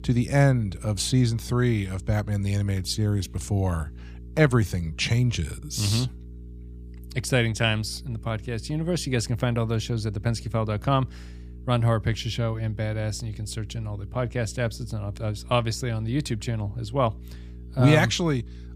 to the end of season three of Batman the animated series before everything changes. Mm-hmm. Exciting times in the podcast universe. You guys can find all those shows at com. Run Horror Picture Show and Badass, and you can search in all the podcast apps. It's obviously on the YouTube channel as well. Um, we actually,